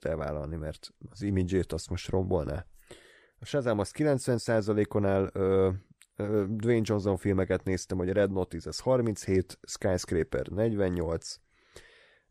elvállalni, mert az image azt most rombolná. A sezám az 90 onál ö- Dwayne Johnson filmeket néztem, hogy Red Notice ez 37, Skyscraper 48,